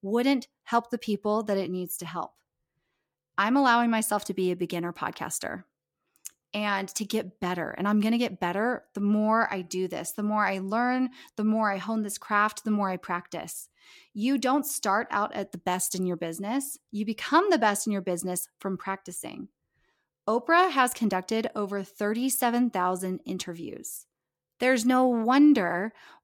wouldn't help the people that it needs to help. I'm allowing myself to be a beginner podcaster. And to get better. And I'm going to get better the more I do this, the more I learn, the more I hone this craft, the more I practice. You don't start out at the best in your business, you become the best in your business from practicing. Oprah has conducted over 37,000 interviews. There's no wonder